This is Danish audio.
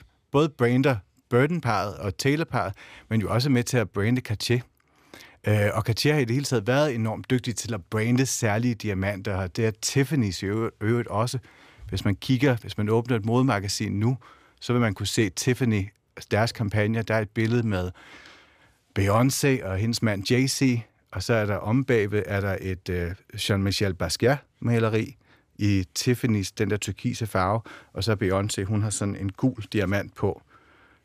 både brander Burton-paret og taylor men jo også med til at brande Cartier. Og Cartier har i det hele taget været enormt dygtig til at brænde særlige diamanter. Det er Tiffany's i øvrigt også. Hvis man kigger, hvis man åbner et modemagasin nu, så vil man kunne se Tiffany, deres kampagne. Der er et billede med Beyoncé og hendes mand Jay-Z. Og så er der om bagved, er der et Jean-Michel Basquiat-maleri i Tiffany's, den der turkise farve. Og så er Beyoncé, hun har sådan en gul diamant på,